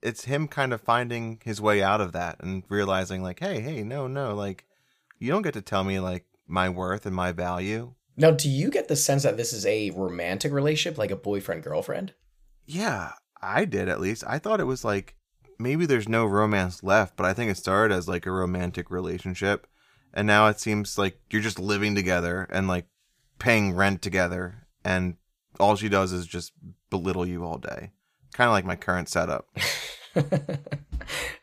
It's him kind of finding his way out of that and realizing, like, hey, hey, no, no, like, you don't get to tell me, like, my worth and my value. Now, do you get the sense that this is a romantic relationship, like a boyfriend girlfriend? Yeah, I did at least. I thought it was like maybe there's no romance left, but I think it started as like a romantic relationship. And now it seems like you're just living together and like paying rent together. And all she does is just belittle you all day. Kind of like my current setup.